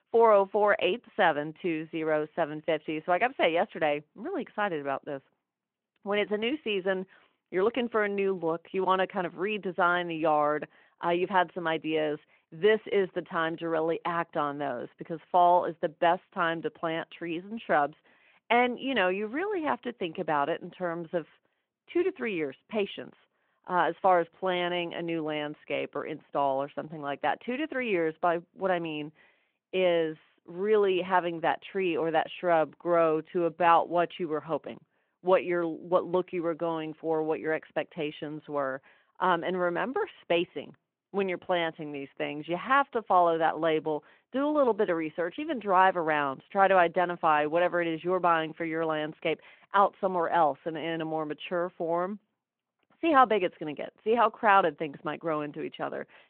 four zero four eight seven two zero seven fifty. So I got to say, yesterday I'm really excited about this. When it's a new season, you're looking for a new look. You want to kind of redesign the yard. Uh, you've had some ideas. This is the time to really act on those because fall is the best time to plant trees and shrubs. And you know, you really have to think about it in terms of two to three years patience. Uh, as far as planning a new landscape or install or something like that two to three years by what i mean is really having that tree or that shrub grow to about what you were hoping what your what look you were going for what your expectations were um, and remember spacing when you're planting these things you have to follow that label do a little bit of research even drive around try to identify whatever it is you're buying for your landscape out somewhere else and in a more mature form See how big it's going to get. See how crowded things might grow into each other,